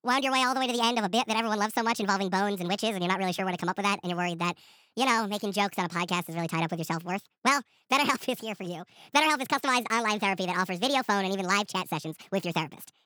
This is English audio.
Wound your way all the way to the end of a bit that everyone loves so much involving bones and witches, and you're not really sure where to come up with that, and you're worried that, you know, making jokes on a podcast is really tied up with your self worth. Well, BetterHelp is here for you. BetterHelp is customized online therapy that offers video, phone, and even live chat sessions with your therapist